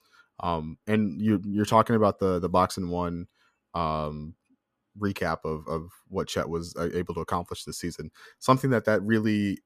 and you you're talking about the the box and one. Um recap of of what Chet was able to accomplish this season something that that really